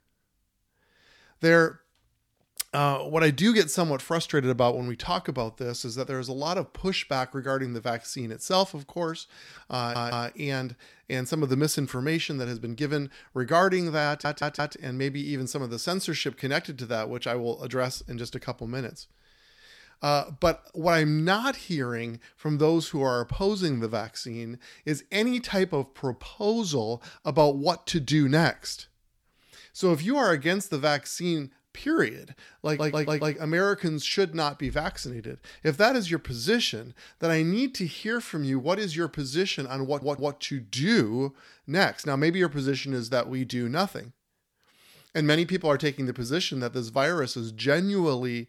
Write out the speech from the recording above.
There, uh, what I do get somewhat frustrated about when we talk about this is that there is a lot of pushback regarding the vaccine itself, of course, uh, and, and some of the misinformation that has been given regarding that, and maybe even some of the censorship connected to that, which I will address in just a couple minutes. Uh, but what I'm not hearing from those who are opposing the vaccine is any type of proposal about what to do next. So, if you are against the vaccine, period, like Americans should not be vaccinated, if that is your position, then I need to hear from you what is your position on what to do next? Now, maybe your position is that we do nothing and many people are taking the position that this virus is genuinely,